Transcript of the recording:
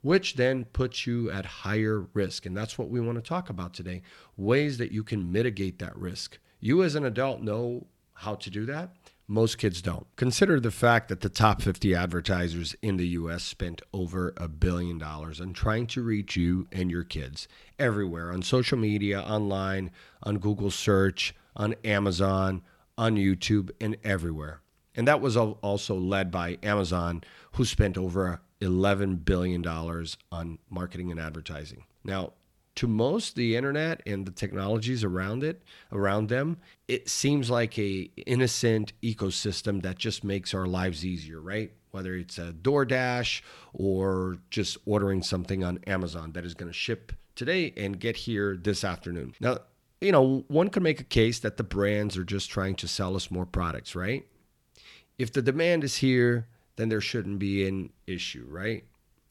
which then puts you at higher risk. And that's what we want to talk about today ways that you can mitigate that risk. You, as an adult, know how to do that. Most kids don't. Consider the fact that the top 50 advertisers in the US spent over a billion dollars on trying to reach you and your kids everywhere on social media, online, on Google search, on Amazon, on YouTube, and everywhere. And that was also led by Amazon, who spent over $11 billion on marketing and advertising. Now, to most the internet and the technologies around it around them it seems like a innocent ecosystem that just makes our lives easier right whether it's a DoorDash or just ordering something on Amazon that is going to ship today and get here this afternoon now you know one could make a case that the brands are just trying to sell us more products right if the demand is here then there shouldn't be an issue right